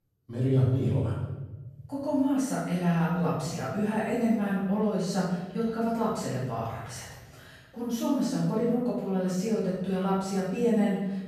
Merja Niilola. Koko maassa elää lapsia yhä enemmän oloissa, jotka ovat lapselle vaaralliset. Kun Suomessa on kodin ulkopuolelle sijoitettuja lapsia pienen,